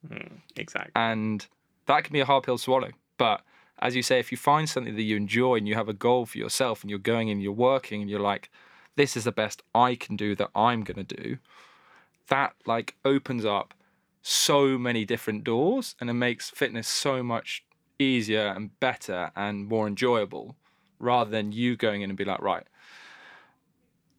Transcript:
exactly. And that can be a hard pill to swallow, but as you say if you find something that you enjoy and you have a goal for yourself and you're going and you're working and you're like this is the best i can do that i'm going to do that like opens up so many different doors and it makes fitness so much easier and better and more enjoyable rather than you going in and be like right